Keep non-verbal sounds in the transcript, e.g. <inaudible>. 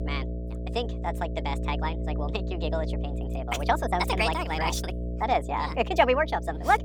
man yeah i think that's like the best tagline it's like we'll make you giggle at your painting table which also sounds <laughs> that's a great of like tagline a actually that is yeah. yeah good job we workshopped something look